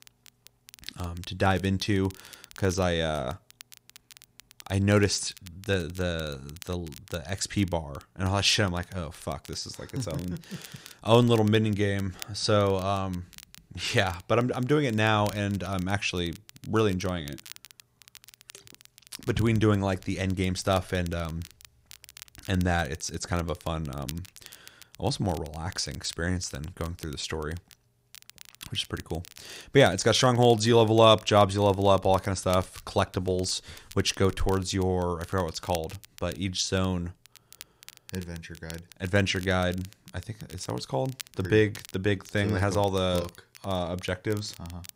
um, to dive into, because I uh, I noticed the the the the XP bar and all that shit. I'm like, oh fuck, this is like its own. own little mini game so um, yeah but I'm, I'm doing it now and i'm actually really enjoying it between doing like the end game stuff and um, and that it's it's kind of a fun um almost more relaxing experience than going through the story which is pretty cool but yeah it's got strongholds you level up jobs you level up all that kind of stuff collectibles which go towards your i forgot what it's called but each zone adventure guide adventure guide I think is that what it's called the pretty big the big thing that has cool. all the uh, objectives,